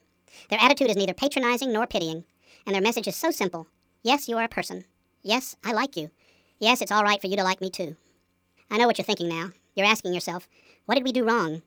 Their attitude is neither patronizing nor pitying, and their message is so simple Yes, you are a person. Yes, I like you. Yes, it's all right for you to like me, too. I know what you're thinking now. You're asking yourself, What did we do wrong?